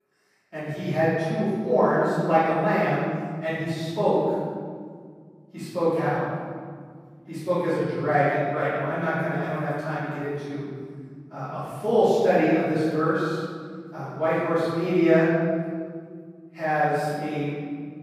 and he had two horns like a lamb, and he spoke. He spoke how? He spoke as a dragon. Right now, I'm not going to, I don't have time to get into uh, a full study of this verse. Uh, White Horse Media has a